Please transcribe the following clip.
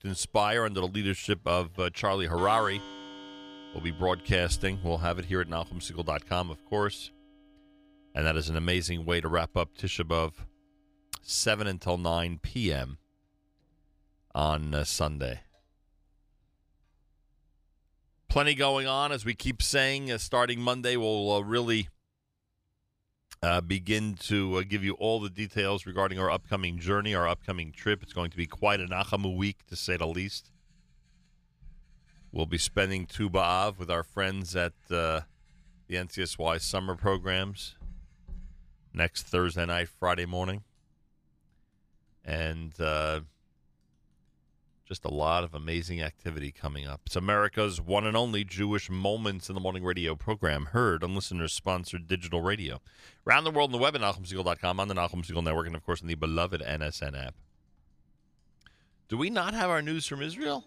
Inspire under the leadership of uh, Charlie Harari will be broadcasting. We'll have it here at MalcolmSiegel.com, of course. And that is an amazing way to wrap up above 7 until 9 p.m. on uh, Sunday. Plenty going on, as we keep saying, uh, starting Monday. We'll uh, really... Uh, begin to uh, give you all the details regarding our upcoming journey our upcoming trip it's going to be quite an achamu week to say the least we'll be spending two baav with our friends at uh, the ncsy summer programs next thursday night friday morning and uh, just a lot of amazing activity coming up. It's America's one and only Jewish Moments in the Morning radio program, heard on listeners sponsored digital radio. Around the world in the web at on the Nahumsegal Network, and of course in the beloved NSN app. Do we not have our news from Israel?